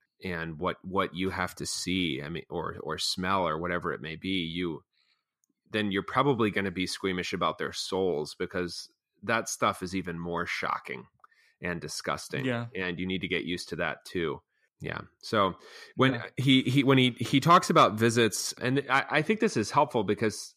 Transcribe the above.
and what what you have to see, I mean or or smell or whatever it may be, you then you're probably going to be squeamish about their souls because that stuff is even more shocking and disgusting. Yeah. And you need to get used to that too. Yeah. So when yeah. he he when he he talks about visits, and I, I think this is helpful because